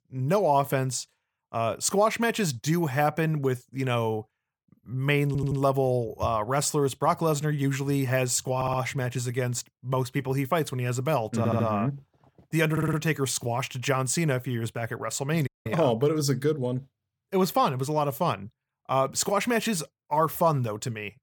no offense. Uh, squash matches do happen with you know main level uh, wrestlers. Brock Lesnar usually has squash matches against most people he fights when he has a belt. Mm-hmm. Uh, the Undertaker squashed John Cena a few years back at WrestleMania. Oh, but it was a good one. It was fun. It was a lot of fun. Uh, squash matches are fun, though, to me.